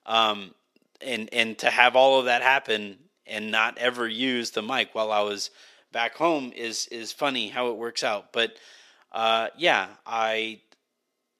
Um, and and to have all of that happen and not ever use the mic while I was back home is, is funny how it works out. But uh, yeah, I